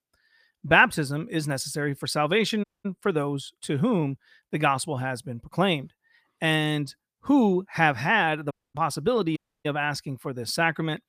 Baptism is necessary for salvation for those to whom the gospel has been proclaimed and who have had the possibility of asking for this sacrament.